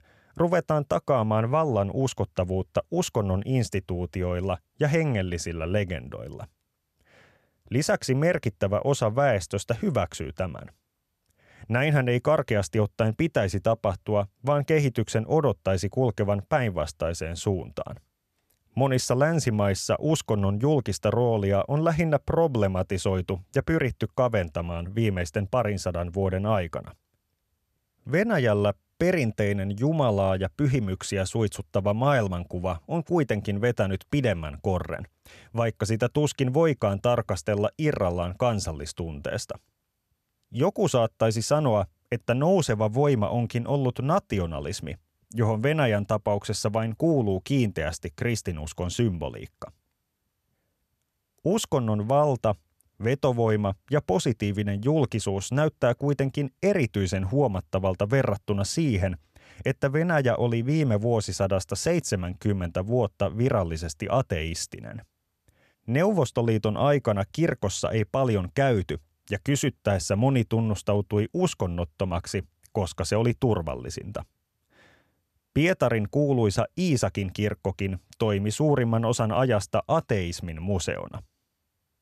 Ruvetaan takaamaan vallan uskottavuutta uskonnon instituutioilla ja hengellisillä legendoilla. Lisäksi merkittävä osa väestöstä hyväksyy tämän. Näinhän ei karkeasti ottaen pitäisi tapahtua, vaan kehityksen odottaisi kulkevan päinvastaiseen suuntaan. Monissa länsimaissa uskonnon julkista roolia on lähinnä problematisoitu ja pyritty kaventamaan viimeisten parin sadan vuoden aikana. Venäjällä Perinteinen Jumalaa ja pyhimyksiä suitsuttava maailmankuva on kuitenkin vetänyt pidemmän korren, vaikka sitä tuskin voikaan tarkastella irrallaan kansallistunteesta. Joku saattaisi sanoa, että nouseva voima onkin ollut nationalismi, johon Venäjän tapauksessa vain kuuluu kiinteästi kristinuskon symboliikka. Uskonnon valta Vetovoima ja positiivinen julkisuus näyttää kuitenkin erityisen huomattavalta verrattuna siihen, että Venäjä oli viime vuosisadasta 70 vuotta virallisesti ateistinen. Neuvostoliiton aikana kirkossa ei paljon käyty ja kysyttäessä moni tunnustautui uskonnottomaksi, koska se oli turvallisinta. Pietarin kuuluisa Iisakin kirkkokin toimi suurimman osan ajasta ateismin museona.